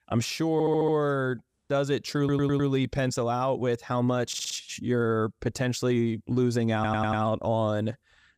i'm sure does it truly pencil out with how much you're potentially losing out on